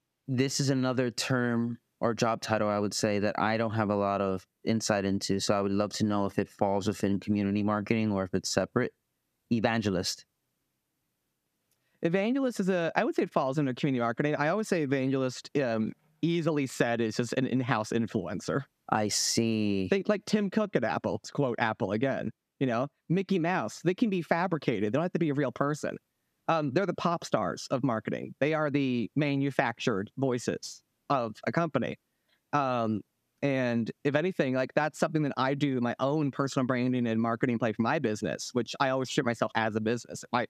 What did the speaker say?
This is another term or job title I would say that I don't have a lot of insight into. So I would love to know if it falls within community marketing or if it's separate evangelist evangelist is a i would say it falls into community marketing i always say evangelist um, easily said is just an in-house influencer i see they, like tim cook at apple to quote apple again you know mickey mouse they can be fabricated they don't have to be a real person um, they're the pop stars of marketing they are the manufactured voices of a company um, and if anything, like that's something that I do in my own personal branding and marketing play for my business, which I always ship myself as a business. My